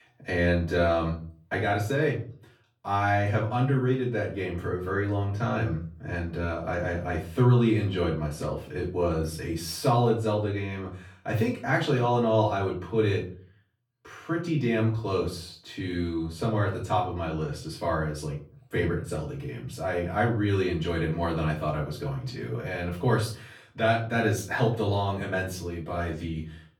and um, I gotta say, I have underrated that game for a very long time and uh, I, I, I thoroughly enjoyed myself. It was a solid Zelda game. I think actually, all in all, I would put it pretty damn close to somewhere at the top of my list as far as like favorite Zelda games. I, I really enjoyed it more than I thought I was going to. And of course, that that is helped along immensely by the